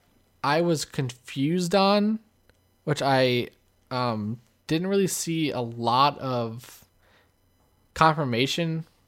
i was confused on which i um, didn't really see a lot of confirmation